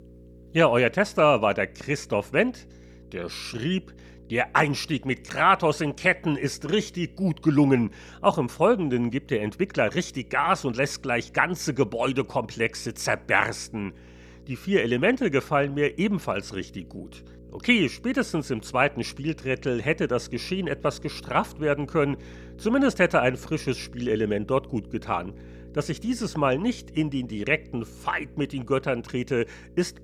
Ja, euer Tester war der Christoph Wendt, der schrieb. Der Einstieg mit Kratos in Ketten ist richtig gut gelungen. Auch im Folgenden gibt der Entwickler richtig Gas und lässt gleich ganze Gebäudekomplexe zerbersten. Die vier Elemente gefallen mir ebenfalls richtig gut. Okay, spätestens im zweiten Spieldrittel hätte das Geschehen etwas gestrafft werden können. Zumindest hätte ein frisches Spielelement dort gut getan. Dass ich dieses Mal nicht in den direkten Fight mit den Göttern trete, ist